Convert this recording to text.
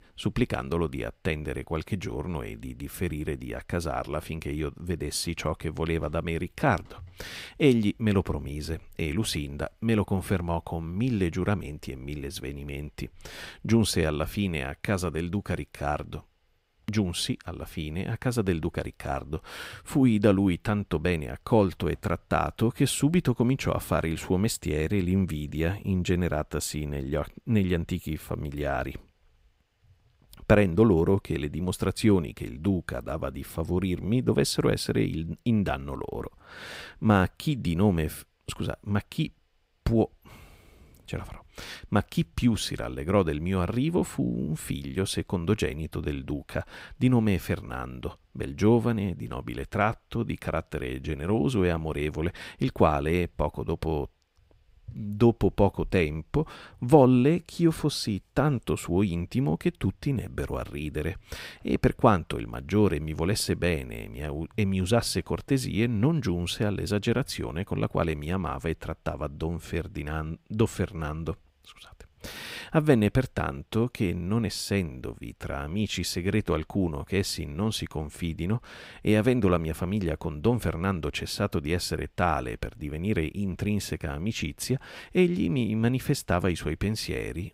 supplicandolo di attendere qualche giorno e di differire di accasarla finché io vedessi ciò che voleva da me Riccardo. Egli me lo promise e Lusinda me lo confermò con mille giuramenti e mille svenimenti. Giunse alla fine a casa del duca Riccardo. Giunsi alla fine a casa del duca Riccardo. Fui da lui tanto bene accolto e trattato che subito cominciò a fare il suo mestiere l'invidia ingeneratasi negli, negli antichi familiari, parendo loro che le dimostrazioni che il duca dava di favorirmi dovessero essere in danno loro. Ma chi di nome. scusa, ma chi può. Ce la farò. Ma chi più si rallegrò del mio arrivo fu un figlio secondogenito del duca di nome Fernando, bel giovane, di nobile tratto, di carattere generoso e amorevole, il quale poco dopo. Dopo poco tempo, volle ch'io fossi tanto suo intimo che tutti n'ebbero a ridere, e per quanto il maggiore mi volesse bene e mi usasse cortesie, non giunse all'esagerazione con la quale mi amava e trattava Don, Ferdinando, Don Fernando. Scusa avvenne pertanto che non essendovi tra amici segreto alcuno che essi non si confidino, e avendo la mia famiglia con don Fernando cessato di essere tale per divenire intrinseca amicizia, egli mi manifestava i suoi pensieri